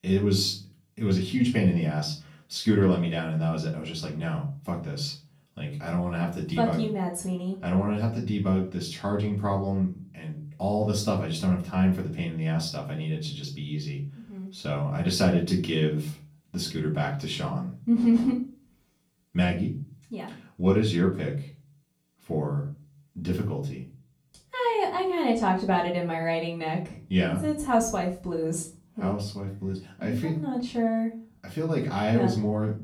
it was a huge pain in the ass. Scooter let me down, and that was it. I was just like, no, fuck this. Like, I don't want to have to debug. Fuck you, Mad Sweeney. I don't want to have to debug this charging problem and all the stuff. I just don't have time for the pain in the ass stuff. I need it to just be easy. Mm-hmm. So I decided to give the scooter back to Sean. Maggie? Yeah. What is your pick for difficulty? I, I kind of talked about it in my writing, Nick. Yeah. It's Housewife Blues. Housewife Blues. Like, I'm I fe- not sure. I feel like I yeah. was